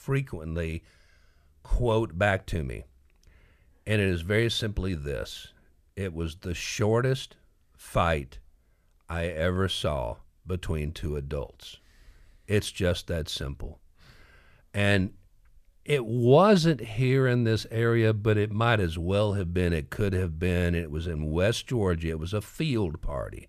frequently quote back to me. And it is very simply this it was the shortest fight I ever saw between two adults. It's just that simple. And it wasn't here in this area, but it might as well have been. It could have been. It was in West Georgia. It was a field party.